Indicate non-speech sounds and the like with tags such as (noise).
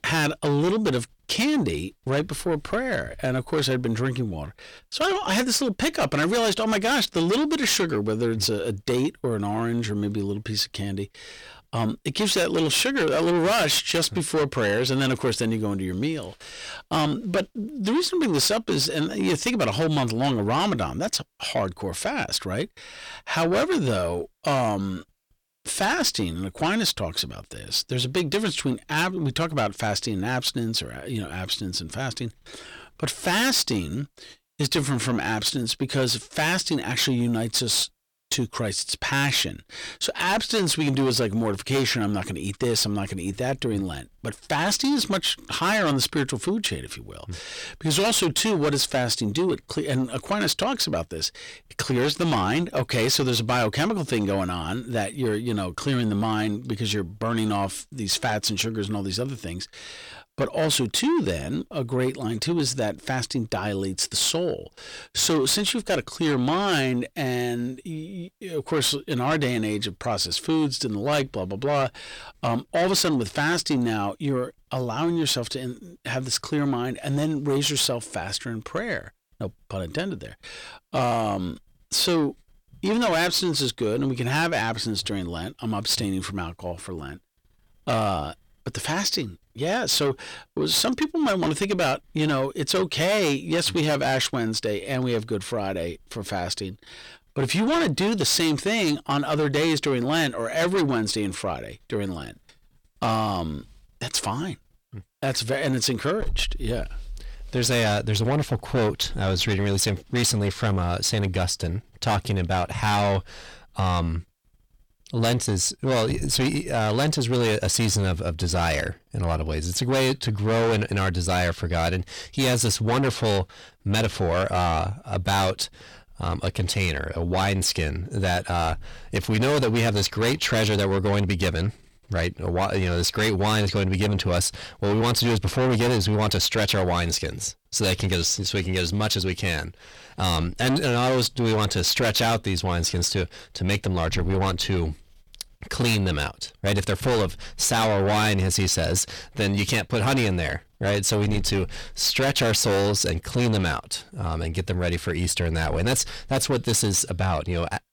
had a little bit of Candy right before prayer, and of course, I'd been drinking water, so I had this little pickup, and I realized, oh my gosh, the little bit of sugar, whether it's a date or an orange or maybe a little piece of candy, um, it gives you that little sugar, that little rush just before (laughs) prayers, and then of course, then you go into your meal. Um, but the reason I bring this up is, and you know, think about a whole month long of Ramadan, that's a hardcore fast, right? However, though, um fasting and Aquinas talks about this there's a big difference between ab- we talk about fasting and abstinence or you know abstinence and fasting but fasting is different from abstinence because fasting actually unites us to Christ's passion. So abstinence we can do is like mortification. I'm not going to eat this, I'm not going to eat that during Lent. But fasting is much higher on the spiritual food chain, if you will. Mm-hmm. Because also, too, what does fasting do? It cle- and Aquinas talks about this. It clears the mind. Okay, so there's a biochemical thing going on that you're, you know, clearing the mind because you're burning off these fats and sugars and all these other things. But also too, then a great line too is that fasting dilates the soul. So since you've got a clear mind, and you, of course in our day and age of processed foods and the like, blah blah blah, um, all of a sudden with fasting now you're allowing yourself to in, have this clear mind and then raise yourself faster in prayer. No pun intended there. Um, so even though abstinence is good, and we can have abstinence during Lent, I'm abstaining from alcohol for Lent. Uh, but the fasting, yeah. So, some people might want to think about, you know, it's okay. Yes, we have Ash Wednesday and we have Good Friday for fasting, but if you want to do the same thing on other days during Lent or every Wednesday and Friday during Lent, um, that's fine. That's very, and it's encouraged. Yeah. There's a uh, there's a wonderful quote I was reading really sim- recently from uh, Saint Augustine talking about how. Um, Lent is, well, so he, uh, Lent is really a season of, of desire in a lot of ways. It's a way to grow in, in our desire for God. And he has this wonderful metaphor uh, about um, a container, a wineskin, that uh, if we know that we have this great treasure that we're going to be given, right, you know, this great wine is going to be given to us, what we want to do is before we get it is we want to stretch our wineskins so that can get us, so we can get as much as we can. Um, and, and not always do we want to stretch out these wineskins to, to make them larger. We want to clean them out right if they're full of sour wine as he says then you can't put honey in there right so we need to stretch our souls and clean them out um, and get them ready for easter in that way and that's that's what this is about you know